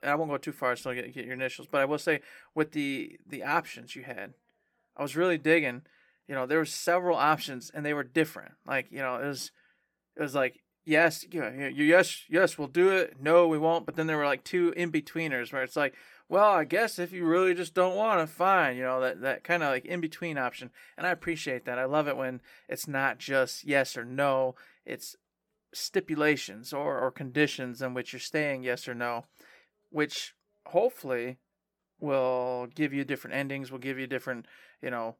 and I won't go too far. So I get, get your initials. But I will say with the the options you had, I was really digging. You know, there were several options and they were different. Like, you know, it was it was like, yes, you yeah, yeah, yes, yes, we'll do it. No, we won't. But then there were like two in betweeners where it's like, well, I guess if you really just don't want to fine. you know, that that kind of like in between option. And I appreciate that. I love it when it's not just yes or no, it's stipulations or or conditions in which you're staying, yes or no, which hopefully will give you different endings, will give you different, you know,